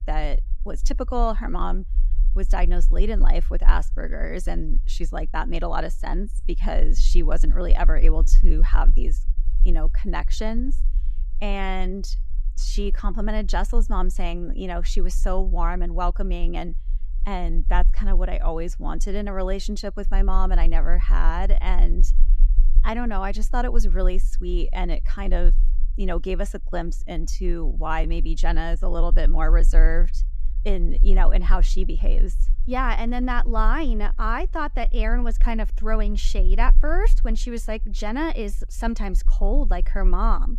that was typical. Her mom was diagnosed late in life with Asperger's. And she's like, that made a lot of sense because she wasn't really ever able to have these, you know, connections. And she complimented Jessel's mom saying, you know, she was so warm and welcoming and and that's kind of what I always wanted in a relationship with my mom and I never had. And I don't know. I just thought it was really sweet and it kind of, you know, gave us a glimpse into why maybe Jenna is a little bit more reserved in, you know, in how she behaves. Yeah. And then that line, I thought that Erin was kind of throwing shade at first when she was like, Jenna is sometimes cold, like her mom.